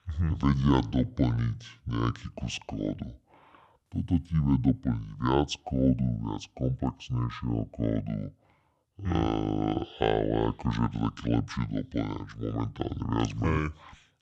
vedia doplniť nejaký kus kódu. Toto ti vie doplniť viac kódu, viac komplexnejšieho kódu, mm. uh, ale akože je to taký lepší doplňač momentálne. Viac hey.